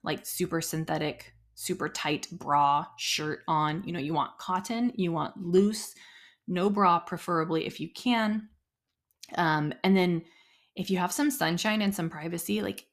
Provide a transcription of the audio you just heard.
like super synthetic super tight bra shirt on you know you want cotton you want loose no bra preferably if you can um, and then if you have some sunshine and some privacy like